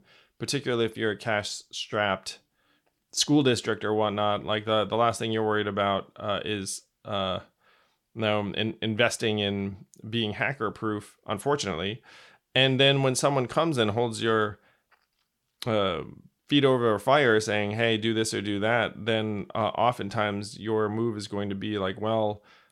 particularly if you're a cash strapped school district or whatnot. Like, the, the last thing you're worried about uh, is uh, you know, in, investing in being hacker proof, unfortunately. And then, when someone comes and holds your uh, feet over a fire saying, Hey, do this or do that, then uh, oftentimes your move is going to be like, Well,